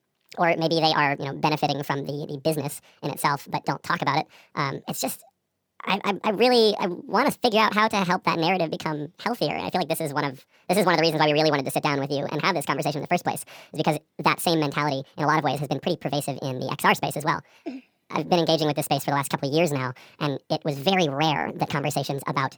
or maybe they are you know benefiting from the the business in itself, but don't talk about it. Um, it's just, I I, I really I want to figure out how to help that narrative become healthier, and I feel like this is one of this is one of the reasons why we really wanted to sit down with you and have this conversation in the first place, is because that same mentality, in a lot of ways, has been pretty pervasive in the XR space as well. Mm-hmm. I've been engaging with this space for the last couple of years now, and it was very rare that conversations about